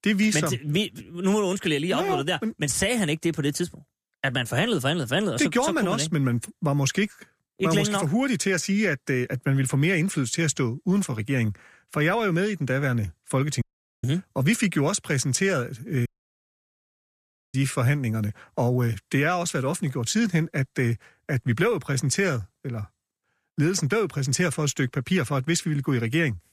Det viser... Men t- vi, nu må du undskylde, jeg lige omgåede ja, det der, men... men sagde han ikke det på det tidspunkt? At man forhandlede, forhandlede, forhandlede? Og det så, gjorde så, så man også, ikke... men man var måske ikke... Man måske for hurtigt til at sige, at, at man ville få mere indflydelse til at stå uden for regeringen, for jeg var jo med i den daværende folketingsgruppe, mm-hmm. og vi fik jo også præsenteret de forhandlingerne, og det er også været offentliggjort sidenhen, at, at vi blev præsenteret, eller ledelsen blev præsenteret for et stykke papir for, at hvis vi ville gå i regering,